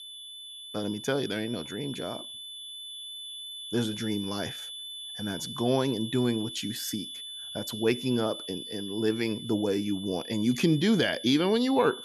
But let me tell you, there ain't no dream job. There's a dream life, and that's going and doing what you seek. That's waking up and, and living the way you want. And you can do that even when you work.